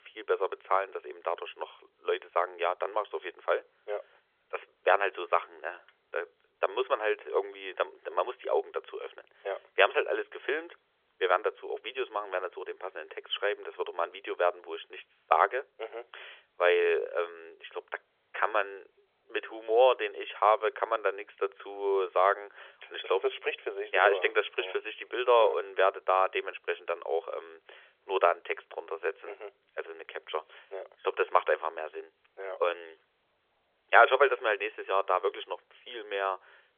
viel besser bezahlen, dass eben dadurch noch Leute sagen: Ja, dann machst du es auf jeden Fall. Ja. Das wären halt so Sachen. Ne? Da, da muss man halt irgendwie, da, man muss die Augen dazu öffnen. Ja. Wir haben es halt alles gefilmt wir werden dazu auch Videos machen, werden dazu auch den passenden Text schreiben. Das wird auch mal ein Video werden, wo ich nichts sage, mhm. weil ähm, ich glaube, da kann man mit Humor, den ich habe, kann man da nichts dazu sagen. Und ich glaube, das spricht für sich. Ja, sogar. ich denke, das spricht für sich die Bilder mhm. und werde da dementsprechend dann auch ähm, nur da einen Text drunter setzen, mhm. also eine Capture. Ja. Ich glaube, das macht einfach mehr Sinn. Ja. Und Ja, ich hoffe, halt, dass wir halt nächstes Jahr da wirklich noch viel mehr